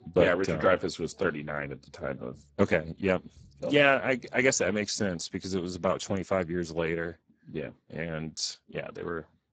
But, yeah, Richard um, Dreyfuss was thirty nine at the time of. Okay. Yep. Yeah, yeah I, I guess that makes sense because it was about twenty five years later. Yeah. And yeah, they were